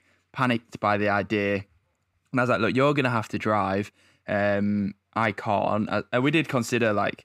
panicked by the idea. And I was like, "Look, you're gonna have to drive." Um, I can't. I, and we did consider like